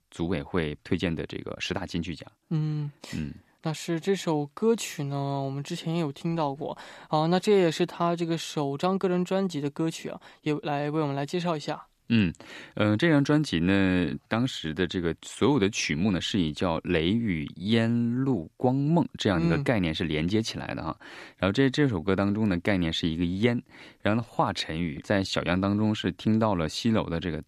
组委会推荐的这个十大金曲奖。嗯嗯。那是这首歌曲呢，我们之前也有听到过。啊，那这也是他这个首张个人专辑的歌曲啊，也来为我们来介绍一下。嗯，嗯、呃，这张专辑呢，当时的这个所有的曲目呢，是以叫“雷雨烟露光梦”这样一个概念是连接起来的哈。嗯、然后这这首歌当中呢，概念是一个烟。然后华晨宇在小样当中是听到了西楼的这个